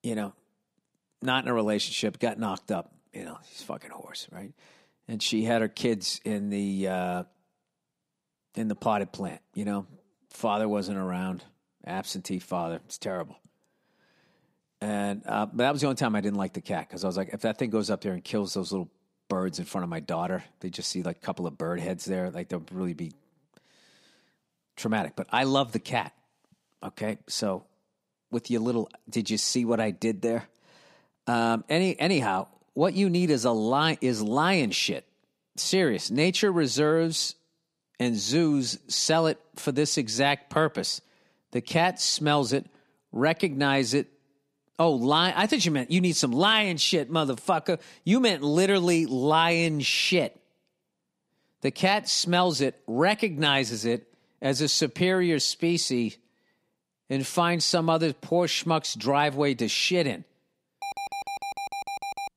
you know not in a relationship got knocked up you know he's fucking horse right and she had her kids in the uh, in the potted plant you know father wasn't around absentee father it's terrible and uh, but that was the only time i didn't like the cat because i was like if that thing goes up there and kills those little Birds in front of my daughter—they just see like a couple of bird heads there. Like they'll really be traumatic. But I love the cat. Okay, so with your little—did you see what I did there? Um, any, anyhow, what you need is a lion. Is lion shit serious? Nature reserves and zoos sell it for this exact purpose. The cat smells it, recognize it. Oh, lion! I thought you meant you need some lion shit, motherfucker. You meant literally lion shit. The cat smells it, recognizes it as a superior species, and finds some other poor schmuck's driveway to shit in.